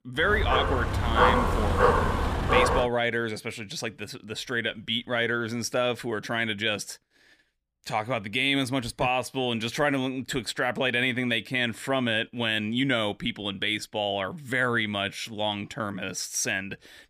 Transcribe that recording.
very awkward time for baseball writers, especially just like the, the straight up beat writers and stuff who are trying to just talk about the game as much as possible and just trying to to extrapolate anything they can from it when you know people in baseball are very much long-termists and